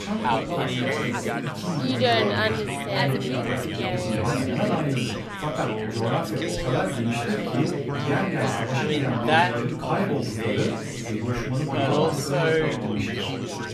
How any of it works. You don't understand the experience of not being cisgendered. I mean, that obviously, yes. But also,